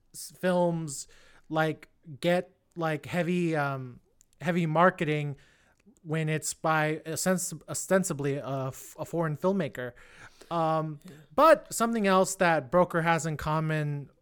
films like get like heavy, um, heavy marketing when it's by a sense ostensibly a foreign filmmaker. Um, but something else that Broker has in common